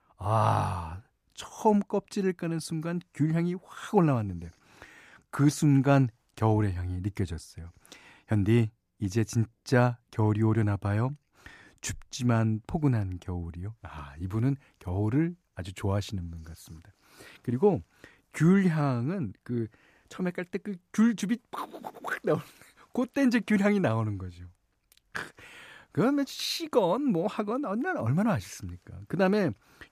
아, 처음 껍질을 까는 순간 귤향이 확 올라왔는데, 요그 순간 겨울의 향이 느껴졌어요. 현디, 이제 진짜 겨울이 오려나 봐요. 춥지만 포근한 겨울이요. 아, 이분은 겨울을 아주 좋아하시는 분 같습니다. 그리고 귤향은 그, 처음에 깔때그귤즙이팍팍 나오는데, 그때 이제 귤향이 나오는 거죠. 그러면, 시건, 뭐 하건, 얼마나 아쉽습니까? 그 다음에,